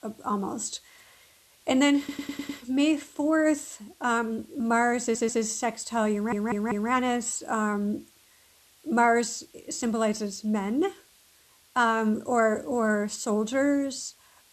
almost. And then May Fourth, um, Mars is sextile Uranus. Um, Mars symbolizes men, um, or or soldiers,